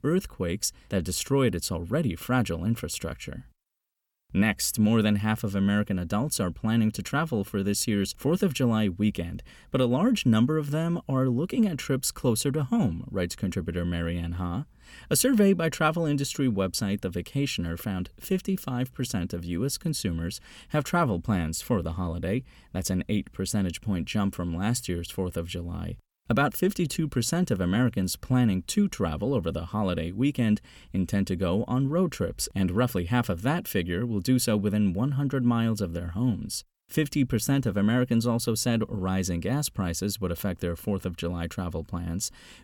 earthquakes that destroyed its already fragile infrastructure. "Next, more than half of American adults are planning to travel for this year's Fourth of July weekend, but a large number of them are looking at trips closer to home," writes contributor Marianne Ha. A survey by travel industry website The Vacationer found fifty five per cent of u.s. consumers have travel plans for the holiday; that's an eight percentage point jump from last year's Fourth of July. About 52% of Americans planning to travel over the holiday weekend intend to go on road trips, and roughly half of that figure will do so within 100 miles of their homes. 50% of Americans also said rising gas prices would affect their 4th of July travel plans,